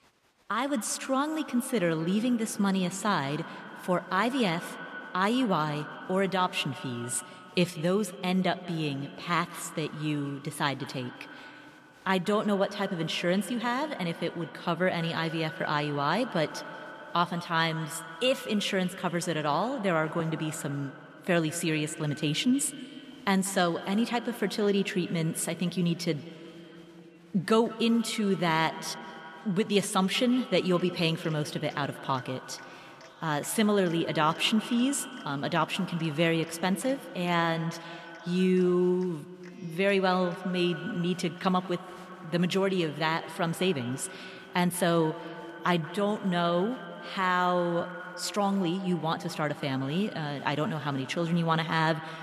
I would strongly consider leaving this money aside for IVF, IUI, or adoption fees if those end up being paths that you decide to take. I don't know what type of insurance you have and if it would cover any IVF or IUI, but oftentimes if insurance covers it at all, there are going to be some fairly serious limitations. and so any type of fertility treatments, i think you need to go into that with the assumption that you'll be paying for most of it out of pocket. Uh, similarly, adoption fees, um, adoption can be very expensive, and you very well may need to come up with the majority of that from savings. and so i don't know how, Strongly, you want to start a family. Uh, I don't know how many children you want to have.